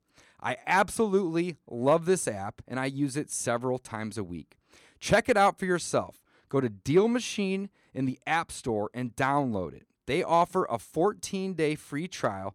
I absolutely love this app and I use it several times a week. Check it out for yourself. Go to Deal Machine in the App Store and download it. They offer a 14-day free trial,